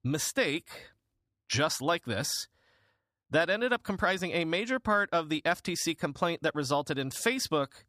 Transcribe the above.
mistake just like this that ended up comprising a major part of the ftc complaint that resulted in facebook